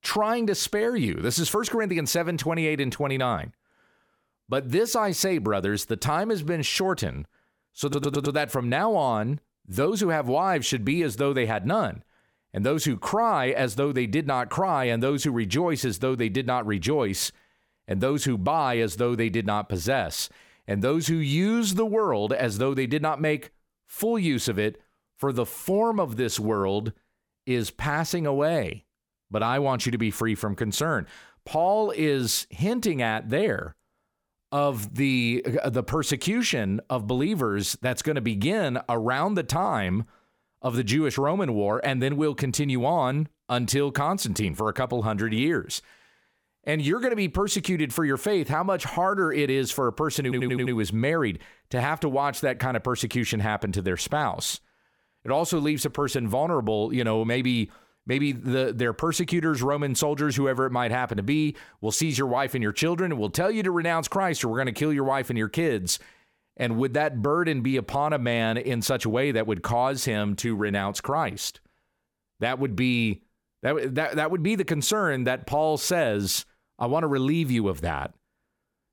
trying to spare you this is 1 corinthians 7 28 and 29 but this i say brothers the time has been shortened so that from now on those who have wives should be as though they had none, and those who cry as though they did not cry, and those who rejoice as though they did not rejoice, and those who buy as though they did not possess, and those who use the world as though they did not make full use of it, for the form of this world is passing away. But I want you to be free from concern. Paul is hinting at there of the the persecution of believers that's going to begin around the time of the Jewish Roman war and then will continue on until Constantine for a couple hundred years. And you're going to be persecuted for your faith, how much harder it is for a person who is married to have to watch that kind of persecution happen to their spouse. It also leaves a person vulnerable, you know, maybe maybe the their persecutors roman soldiers whoever it might happen to be will seize your wife and your children and will tell you to renounce christ or we're going to kill your wife and your kids and would that burden be upon a man in such a way that would cause him to renounce christ that would be that that, that would be the concern that paul says i want to relieve you of that